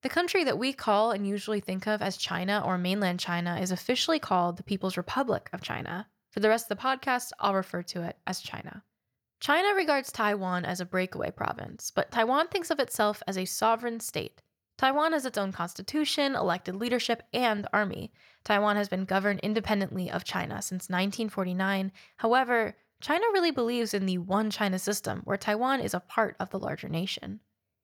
The country that we call and usually think of as China or mainland China is officially called the People's Republic of China. For the rest of the podcast, I'll refer to it as China. China regards Taiwan as a breakaway province, but Taiwan thinks of itself as a sovereign state. Taiwan has its own constitution, elected leadership, and army. Taiwan has been governed independently of China since 1949. However, China really believes in the one China system, where Taiwan is a part of the larger nation.